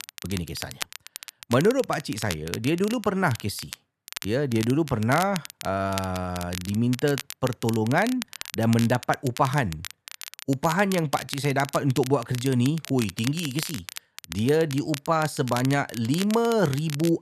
Begini kisahnya. Menurut pak cik saya, dia dulu pernah kesi. Ya, dia, dia dulu pernah uh, diminta pertolongan dan mendapat upahan. Upahan yang pak cik saya dapat untuk buat kerja ni, hui, tinggi kesi. Dia diupah sebanyak